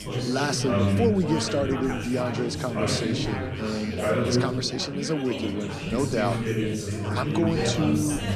lastly, before we get started in DeAndre's conversation, and this conversation is a wicked one, no doubt, I'm going to